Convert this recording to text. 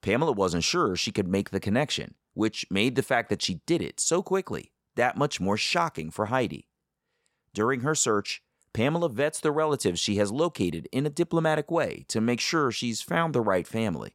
Pamela wasn't sure she could make the connection, which made the fact that she did it so quickly that much more shocking for Heidi. During her search, Pamela vets the relatives she has located in a diplomatic way to make sure she's found the right family.